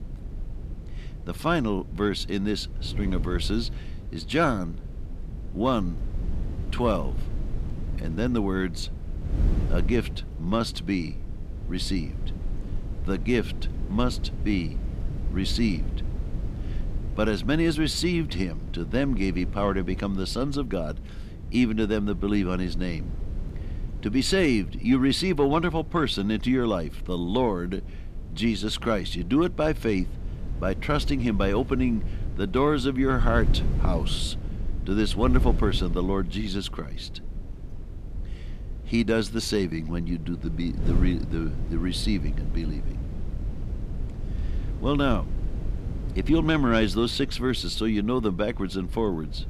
the final verse in this string of verses is john one twelve and then the words a gift must be received the gift must be received. But as many as received him to them gave he power to become the sons of God even to them that believe on his name. To be saved you receive a wonderful person into your life the Lord Jesus Christ. You do it by faith by trusting him by opening the doors of your heart house to this wonderful person the Lord Jesus Christ. He does the saving when you do the be, the, re, the the receiving and believing. Well now if you'll memorize those six verses so you know them backwards and forwards,